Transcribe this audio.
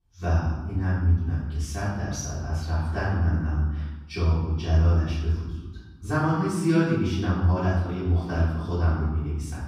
و اینم میدونم که صد درصد از رفتن من هم جاه و جلالش بفوزود زمان های زیادی میشینم و حالت های مختلف خودم رو می نویسم.